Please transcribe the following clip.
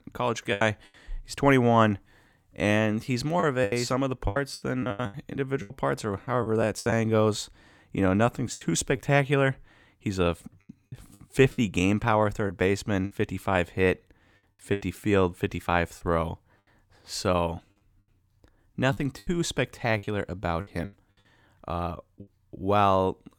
college guy. He's 21, and he's more of a some of the parts than uh, individual parts, or however that saying goes. You know, nothing's too spectacular. He's a 50 game power third baseman, 55 hit, 50 field, 55 throw. So, nothing too spectacular about him. Uh, while